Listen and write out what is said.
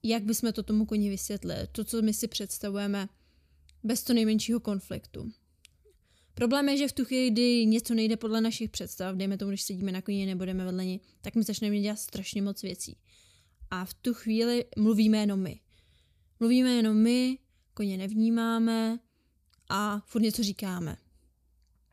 jak bychom to tomu koni vysvětlili, to, co my si představujeme bez to nejmenšího konfliktu. Problém je, že v tu chvíli, kdy něco nejde podle našich představ, dejme tomu, když sedíme na koni, nebudeme vedle ní, tak my začneme dělat strašně moc věcí. A v tu chvíli mluvíme jenom my. Mluvíme jenom my, koně nevnímáme a furt něco říkáme.